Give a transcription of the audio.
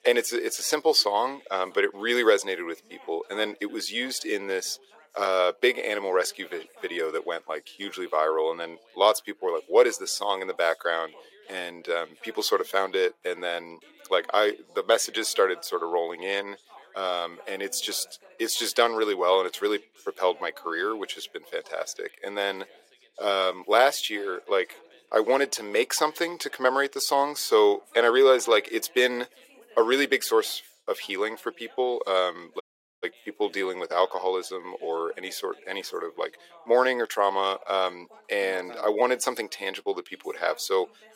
and it's, it's a simple song um, but it really resonated with people and then it was used in this uh, big animal rescue vi- video that went like hugely viral and then lots of people were like what is this song in the background and um, people sort of found it and then like i the messages started sort of rolling in um, and it's just it's just done really well and it's really propelled my career which has been fantastic and then um, last year like i wanted to make something to commemorate the song so and i realized like it's been a really big source of healing for people, um, like people dealing with alcoholism or any sort any sort of like mourning or trauma. Um, and mm-hmm. I wanted something tangible that people would have. So